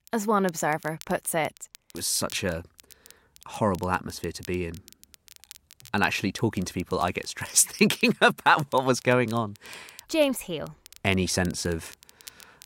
as one observer puts it. it was such a horrible atmosphere to be in and actually talking to people i get stressed thinking about what was going on james heal. any sense of